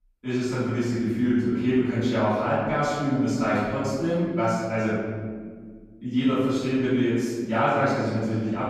ist es dann für dich so gefühlt, okay, du kannst ja auch Halbgas spielen und das reicht trotzdem. Was, also... Jeder versteht, wenn du jetzt ja sagst, das ist natürlich nicht